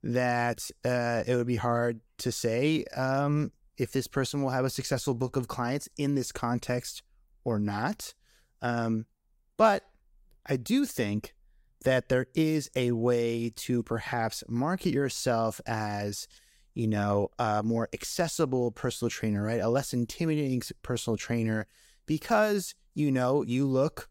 that uh, it would be hard to say um, if this person will have a successful book of clients in this context or not um, but I do think that there is a way to perhaps market yourself as you know a more accessible personal trainer right a less intimidating personal trainer because you know you look,